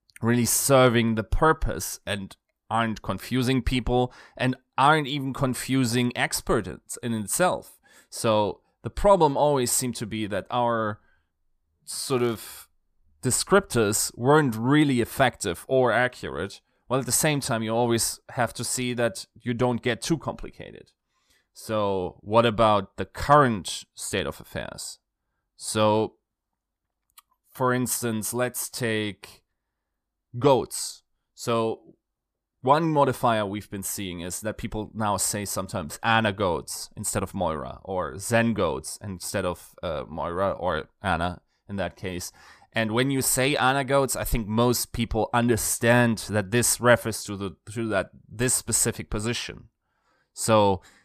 really serving the purpose and aren't confusing people and aren't even confusing experts in itself. So, the problem always seemed to be that our sort of descriptors weren't really effective or accurate, while well, at the same time, you always have to see that you don't get too complicated. So, what about the current state of affairs? So, for instance, let's take goats. So, one modifier we've been seeing is that people now say sometimes Anna goats instead of Moira, or Zen goats instead of uh, Moira or Anna in that case. And when you say Anna goats, I think most people understand that this refers to the to that this specific position. So